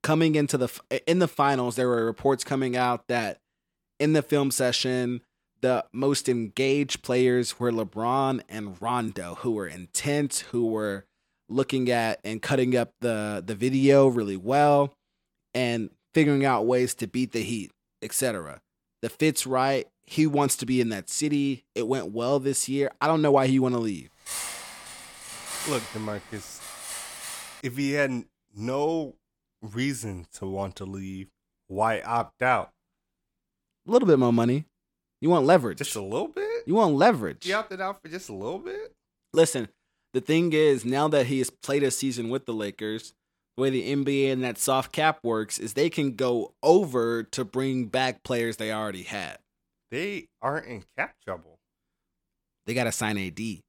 coming into the in the finals there were reports coming out that in the film session the most engaged players were lebron and rondo who were intense who were looking at and cutting up the the video really well and figuring out ways to beat the heat Etc. The fits right. He wants to be in that city. It went well this year. I don't know why he want to leave. Look, Demarcus, if he had no reason to want to leave, why opt out? A little bit more money. You want leverage? Just a little bit. You want leverage? You opted out for just a little bit. Listen, the thing is, now that he has played a season with the Lakers. The way the NBA and that soft cap works is they can go over to bring back players they already had. They aren't in cap trouble. They got to sign a D.